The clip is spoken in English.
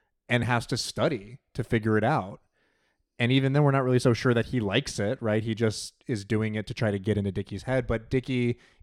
and has to study to figure it out, and even then, we're not really so sure that he likes it, right? He just is doing it to try to get into Dickie's head. But Dicky